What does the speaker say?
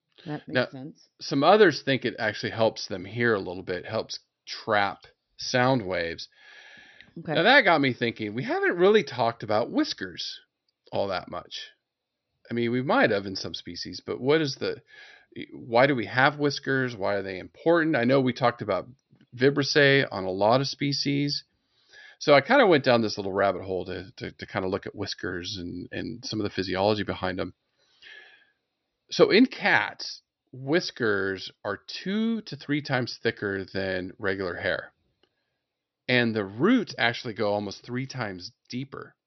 that makes now, sense. Some others think it actually helps them hear a little bit. Helps trap sound waves. Okay. Now that got me thinking. We haven't really talked about whiskers all that much. I mean, we might have in some species, but what is the? Why do we have whiskers? Why are they important? I know we talked about vibrissae on a lot of species, so I kind of went down this little rabbit hole to, to, to kind of look at whiskers and and some of the physiology behind them. So in cats, whiskers are two to three times thicker than regular hair, and the roots actually go almost three times deeper.